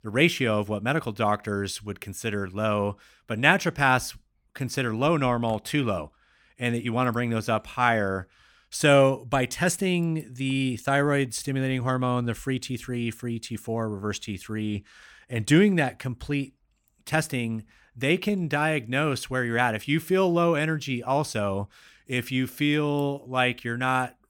the ratio of what medical doctors would consider low, but naturopaths consider low normal too low and that you want to bring those up higher. So by testing the thyroid stimulating hormone, the free T3, free T4, reverse T3, and doing that complete testing, they can diagnose where you're at. If you feel low energy, also, if you feel like you're not.